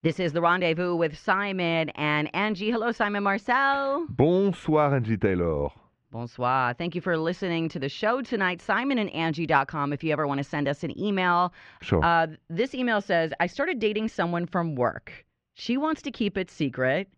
this is the rendezvous with simon and angie hello simon marcel bonsoir angie taylor Bonsoir. Thank you for listening to the show tonight. SimonandAngie.com if you ever want to send us an email. Sure. Uh, this email says, I started dating someone from work. She wants to keep it secret.